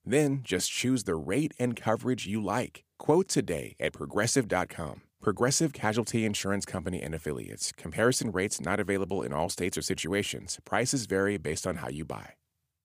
Then just choose the rate and coverage you like. Quote today at progressive.com. Progressive Casualty Insurance Company and affiliates. Comparison rates not available in all states or situations. Prices vary based on how you buy.